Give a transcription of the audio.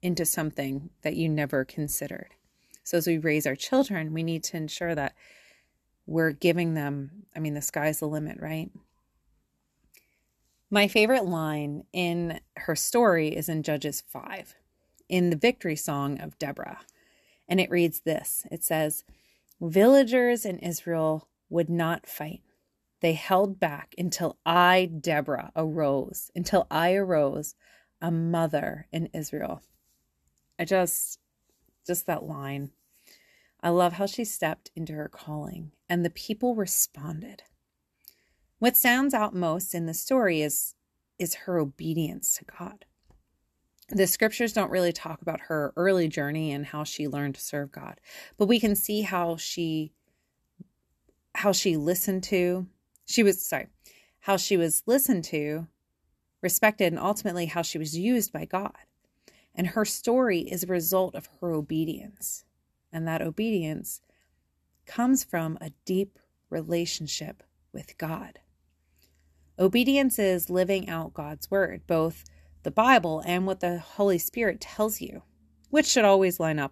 into something that you never considered so as we raise our children we need to ensure that we're giving them i mean the sky's the limit right my favorite line in her story is in judges five in the victory song of deborah and it reads this it says villagers in israel would not fight they held back until i deborah arose until i arose a mother in israel i just just that line i love how she stepped into her calling and the people responded what sounds out most in the story is is her obedience to god the scriptures don't really talk about her early journey and how she learned to serve god but we can see how she how she listened to she was sorry how she was listened to Respected, and ultimately, how she was used by God. And her story is a result of her obedience. And that obedience comes from a deep relationship with God. Obedience is living out God's word, both the Bible and what the Holy Spirit tells you, which should always line